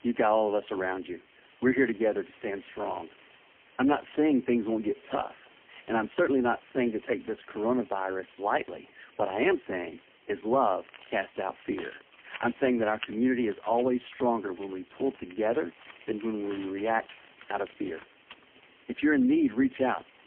you've got all of us around you. We're here together to stand strong. I'm not saying things won't get tough, and I'm certainly not saying to take this coronavirus lightly. What I am saying is, love casts out fear. I'm saying that our community is always stronger when we pull together than when we react out of fear. If you're in need, reach out.